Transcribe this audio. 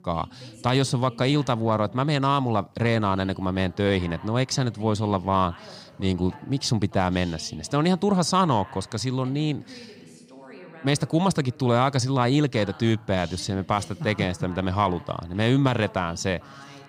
Mm. Tai jos on vaikka iltavuoro, että mä meen aamulla reenaan ennen kuin mä meen töihin, että no eikö nyt voisi olla vaan, niin kuin, miksi sun pitää mennä sinne. Sitä on ihan turha sanoa, koska silloin niin... Meistä kummastakin tulee aika ilkeitä tyyppejä, että jos ei me päästä tekemään sitä, mitä me halutaan, niin me ymmärretään se.